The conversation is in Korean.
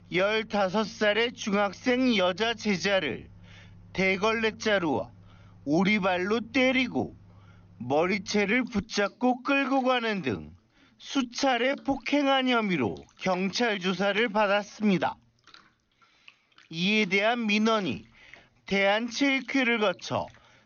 15살의 중학생 여자 제자를 대걸레 자루와 오리발로 때리고 머리채를 붙잡고 끌고 가는 등 수차례 폭행한 혐의로 경찰 조사를 받았습니다. 이에 대한 민원이 대한체육회를 거쳐